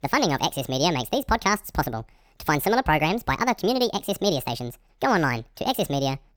The funding of Access Media makes these podcasts possible. To find similar programs by other Community Access Media stations, go online to